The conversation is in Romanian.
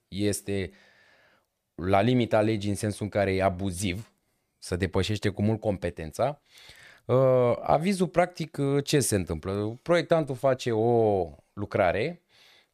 este la limita legii în sensul în care e abuziv să depășește cu mult competența. A, avizul practic ce se întâmplă? Proiectantul face o lucrare,